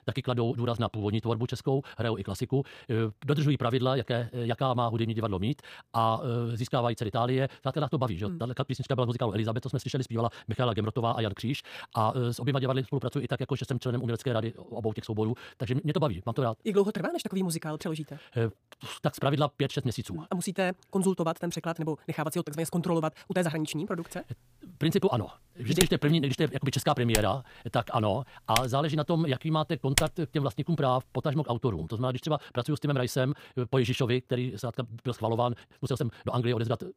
taky kladou důraz na původní tvorbu českou, hrajou i klasiku. Dodržují pravidla, jaké, jaká má hudební divadlo mít. A e, získávají cel Itálie. Zkrátka nás to baví. Hmm. Tato písnička byla z muzikálu Elizabeth, co jsme slyšeli, zpívala Michála Gemrotová a Jan Kříž. A e, s oběma divadly spolupracuji i tak jako, že jsem členem umělecké rady obou těch souborů. Takže mě to baví, mám to rád. Jak dlouho trvá, než takový muzikál přeložíte? Tak pravidla 5-6 měsíců. A musíte konzultovat ten překlad nebo nechávat si ho takzvaně zkontrolovat u té zahraniční produkce? V principu ano. Vždycky, Vždy? když to je, první, když to je česká premiéra, tak ano. A záleží na tom, jaký máte kontakt k těm vlastníkům práv, potažmo k autorům. To znamená, když třeba pracuju s Timem Rajsem po Ježišovi, který se byl schvalován, musel jsem do Anglie odezdat